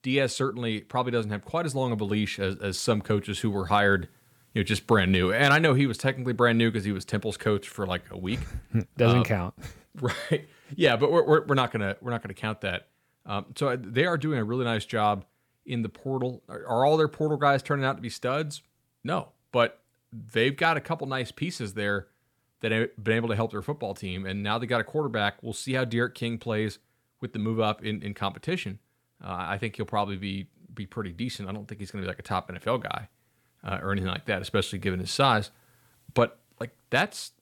Diaz certainly probably doesn't have quite as long of a leash as, as some coaches who were hired you know just brand new and i know he was technically brand new because he was temple's coach for like a week doesn't uh, count right yeah but we're, we're, we're not gonna we're not gonna count that um, so I, they are doing a really nice job in the portal are, are all their portal guys turning out to be studs no but they've got a couple nice pieces there that have been able to help their football team and now they got a quarterback we'll see how derek king plays with the move up in, in competition uh, i think he'll probably be be pretty decent i don't think he's going to be like a top nfl guy uh, or anything like that especially given his size but like that's